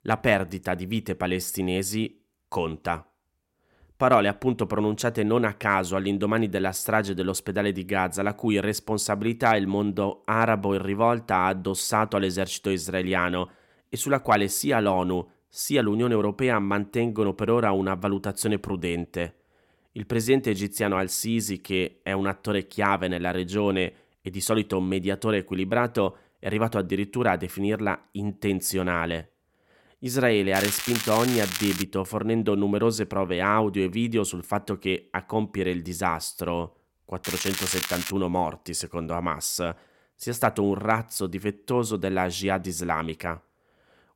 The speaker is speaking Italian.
La perdita di vite palestinesi conta. Parole appunto pronunciate non a caso all'indomani della strage dell'ospedale di Gaza, la cui responsabilità il mondo arabo in rivolta ha addossato all'esercito israeliano e sulla quale sia l'ONU, sia l'Unione Europea mantengono per ora una valutazione prudente. Il presidente egiziano Al-Sisi, che è un attore chiave nella regione e di solito un mediatore equilibrato, è arrivato addirittura a definirla intenzionale. Israele ha respinto ogni addebito, fornendo numerose prove audio e video sul fatto che a compiere il disastro, 471 morti secondo Hamas, sia stato un razzo difettoso della Jihad islamica.